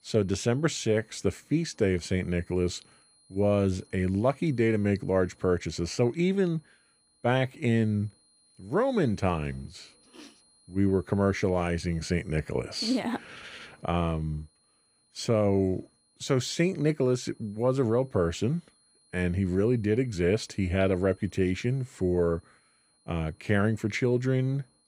So December 6th, the feast day of St. Nicholas, was a lucky day to make large purchases. So even back in Roman times, we were commercializing St. Nicholas. Yeah. Um, so so St. Nicholas was a real person, and he really did exist. He had a reputation for uh, caring for children.